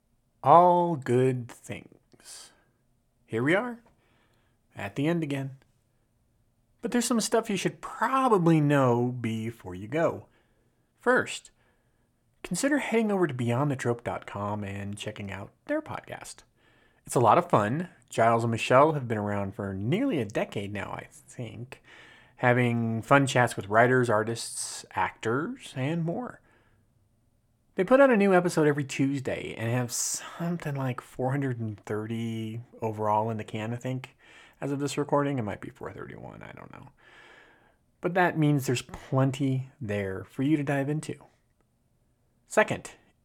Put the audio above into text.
All good things. Here we are at the end again. But there's some stuff you should probably know before you go. First, consider heading over to beyondthetrope.com and checking out their podcast. It's a lot of fun. Giles and Michelle have been around for nearly a decade now, I think, having fun chats with writers, artists, actors, and more. They put out a new episode every Tuesday and have something like 430 overall in the can, I think, as of this recording. It might be 431, I don't know. But that means there's plenty there for you to dive into. Second,